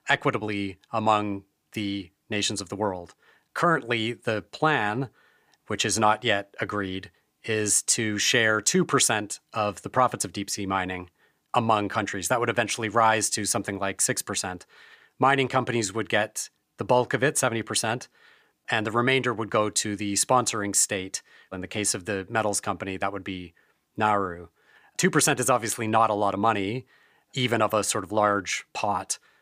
equitably among the nations of the world. Currently, the plan, which is not yet agreed, is to share 2% of the profits of deep sea mining among countries. That would eventually rise to something like 6%. Mining companies would get the bulk of it, 70%, and the remainder would go to the sponsoring state. In the case of the metals company, that would be Nauru. 2% is obviously not a lot of money, even of a sort of large pot.